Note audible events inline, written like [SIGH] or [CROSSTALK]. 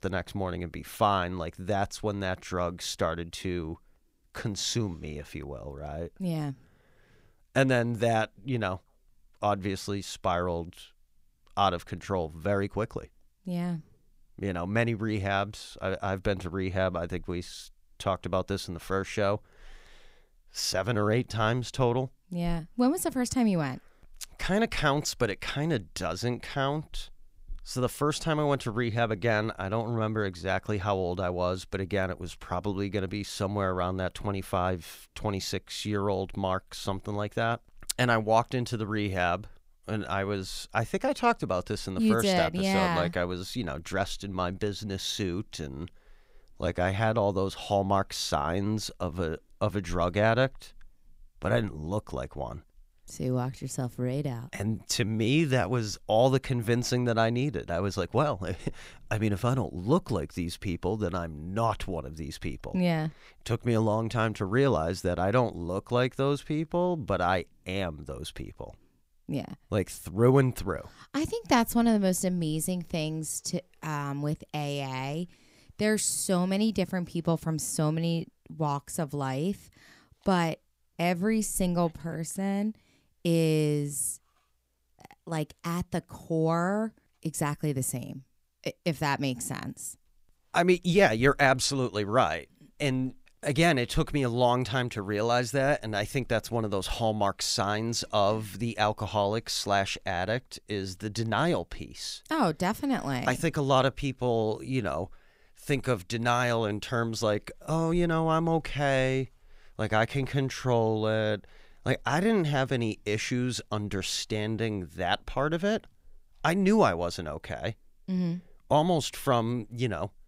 the next morning and be fine like that's when that drug started to consume me if you will right yeah and then that you know obviously spiraled out of control very quickly yeah you know, many rehabs. I, I've been to rehab. I think we talked about this in the first show seven or eight times total. Yeah. When was the first time you went? Kind of counts, but it kind of doesn't count. So the first time I went to rehab again, I don't remember exactly how old I was, but again, it was probably going to be somewhere around that 25, 26 year old mark, something like that. And I walked into the rehab. And I was, I think I talked about this in the you first did. episode, yeah. like I was, you know, dressed in my business suit and like I had all those hallmark signs of a, of a drug addict, but I didn't look like one. So you walked yourself right out. And to me, that was all the convincing that I needed. I was like, well, [LAUGHS] I mean, if I don't look like these people, then I'm not one of these people. Yeah. It took me a long time to realize that I don't look like those people, but I am those people. Yeah, like through and through. I think that's one of the most amazing things to um with AA. There's so many different people from so many walks of life, but every single person is like at the core exactly the same. If that makes sense. I mean, yeah, you're absolutely right, and. Again, it took me a long time to realize that. And I think that's one of those hallmark signs of the alcoholic slash addict is the denial piece. Oh, definitely. I think a lot of people, you know, think of denial in terms like, oh, you know, I'm okay. Like, I can control it. Like, I didn't have any issues understanding that part of it. I knew I wasn't okay mm-hmm. almost from, you know,